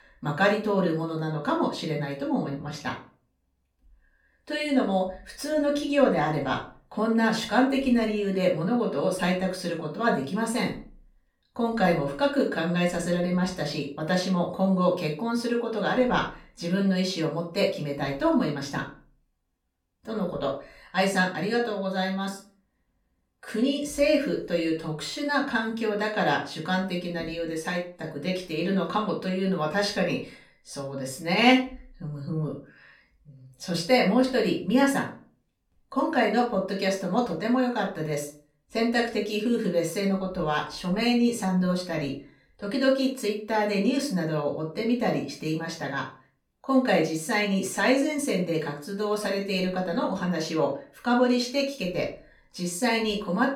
、まかり通るものなのかもしれないとも思いました。というのも、普通の企業であれば、こんな主観的な理由で物事を採択することはできません。今回も深く考えさせられましたし、私も今後結婚することがあれば、自分の意思を持って決めたいと思いました。とのこと。愛さん、ありがとうございます。国、政府という特殊な環境だから、主観的な理由で採択できているのかもというのは確かに、そうですね。ふむふむ。そしてもう一人、みやさん。今回のポッドキャストもとても良かったです。選択的夫婦別姓のことは署名に賛同したり、時々ツイッターでニュースなどを追ってみたりしていましたが、今回実際に最前線で活動されている方のお話を深掘りして聞けて、実際に困っ